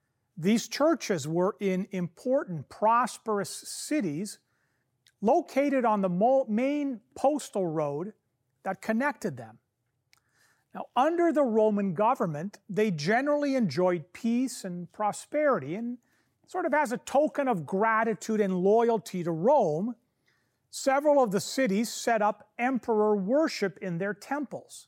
These churches were in important, prosperous cities located on the main postal road that connected them. Now, under the Roman government, they generally enjoyed peace and prosperity and sort of as a token of gratitude and loyalty to Rome, several of the cities set up emperor worship in their temples.